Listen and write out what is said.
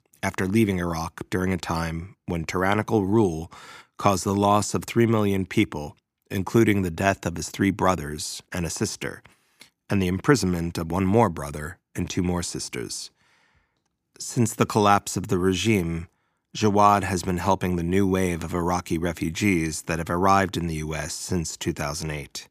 After leaving Iraq during a time when tyrannical rule caused the loss of three million people, including the death of his three brothers and a sister, and the imprisonment of one more brother and two more sisters. Since the collapse of the regime, Jawad has been helping the new wave of Iraqi refugees that have arrived in the U.S. since 2008.